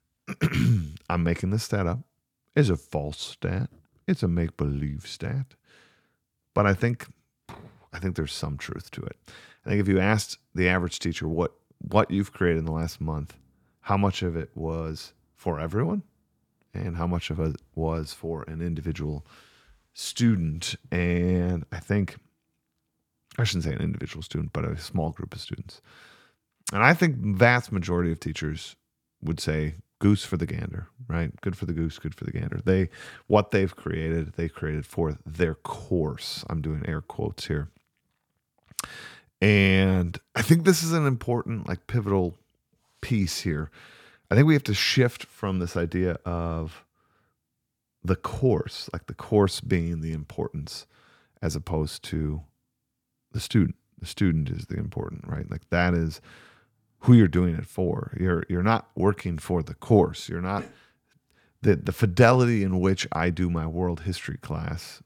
I'm making this stat up. It's a false stat. It's a make believe stat. But I think. I think there's some truth to it. I think if you asked the average teacher what what you've created in the last month, how much of it was for everyone and how much of it was for an individual student and I think I shouldn't say an individual student but a small group of students. And I think vast majority of teachers would say goose for the gander, right? Good for the goose, good for the gander. They what they've created, they created for their course. I'm doing air quotes here and i think this is an important like pivotal piece here i think we have to shift from this idea of the course like the course being the importance as opposed to the student the student is the important right like that is who you're doing it for you're you're not working for the course you're not the, the fidelity in which i do my world history class